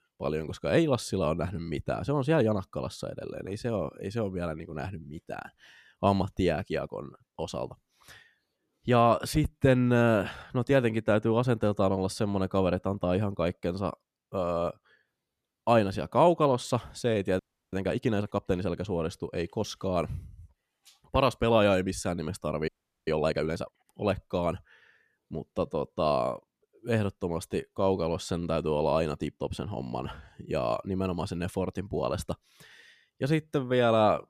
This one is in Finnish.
paljon, koska ei Lassila ole nähnyt mitään. Se on siellä Janakkalassa edelleen, ei se ole, ei se ole vielä niin kuin nähnyt mitään ammatti osalta. Ja sitten, no tietenkin täytyy asenteeltaan olla semmoinen kaveri, että antaa ihan kaikkensa ö, aina siellä kaukalossa. Se ei tietenkään ikinä, se kapteeni selkä suoristuu, ei koskaan. Paras pelaaja ei missään nimessä tarvii olla, eikä yleensä olekaan, mutta tota ehdottomasti kaukalossa sen täytyy olla aina tip homman ja nimenomaan sen Fortin puolesta. Ja sitten vielä